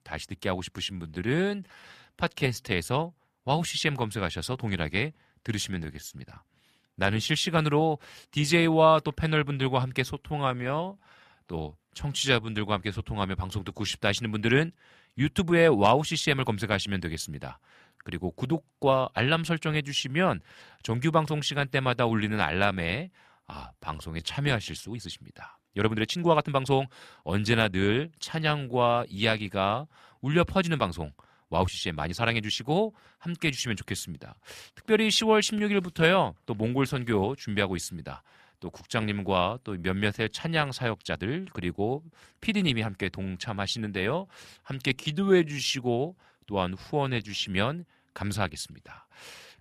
다시 듣게 하고 싶으신 분들은 팟캐스트에서 와우 ccm 검색하셔서 동일하게 들으시면 되겠습니다. 나는 실시간으로 DJ와 또 패널 분들과 함께 소통하며 또, 청취자분들과 함께 소통하며 방송 듣고 싶다 하시는 분들은 유튜브에 와우 ccm을 검색하시면 되겠습니다. 그리고 구독과 알람 설정해 주시면 정규 방송 시간 때마다 울리는 알람에 아, 방송에 참여하실 수 있으십니다. 여러분들의 친구와 같은 방송 언제나 늘 찬양과 이야기가 울려 퍼지는 방송 와우 ccm 많이 사랑해 주시고 함께 해 주시면 좋겠습니다. 특별히 10월 16일부터요, 또 몽골 선교 준비하고 있습니다. 또 국장님과 또 몇몇의 찬양 사역자들, 그리고 피디님이 함께 동참하시는데요. 함께 기도해 주시고 또한 후원해 주시면 감사하겠습니다.